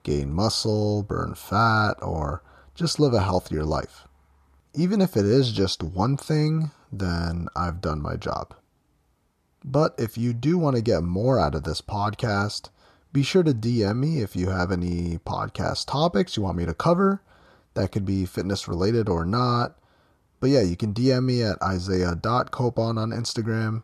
gain muscle, burn fat, or just live a healthier life. Even if it is just one thing, then I've done my job. But if you do want to get more out of this podcast, be sure to DM me if you have any podcast topics you want me to cover that could be fitness related or not. But yeah, you can DM me at isaiah.copan on Instagram